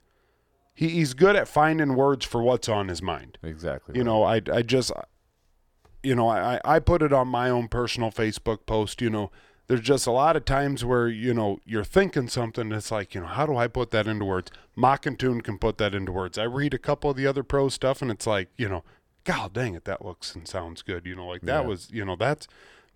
he, he's good at finding words for what's on his mind. Exactly. Right. You know, I I just you know, I, I put it on my own personal Facebook post, you know, there's just a lot of times where, you know, you're thinking something, and it's like, you know, how do I put that into words? Mocking tune can put that into words. I read a couple of the other pro stuff and it's like, you know, God dang it, that looks and sounds good. You know, like that yeah. was, you know, that's